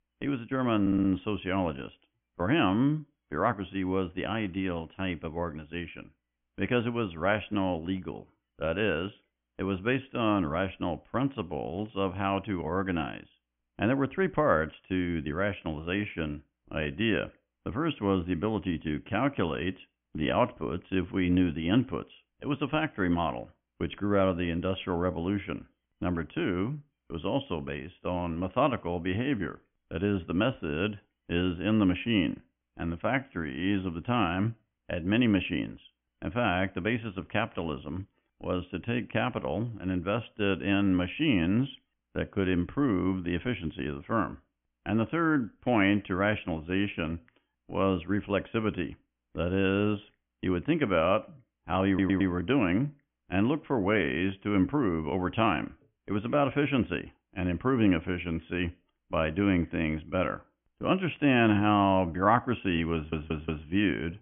he was a german sociologist for him bureaucracy was the ideal type of organization because it was rational legal. That is, it was based on rational principles of how to organize. And there were three parts to the rationalization idea. The first was the ability to calculate the outputs if we knew the inputs. It was a factory model, which grew out of the Industrial Revolution. Number two, it was also based on methodical behavior. That is, the method is in the machine. And the factories of the time had many machines. In fact, the basis of capitalism was to take capital and invest it in machines that could improve the efficiency of the firm. And the third point to rationalization was reflexivity. That is, you would think about how you were doing and look for ways to improve over time. It was about efficiency and improving efficiency by doing things better. To understand how bureaucracy was viewed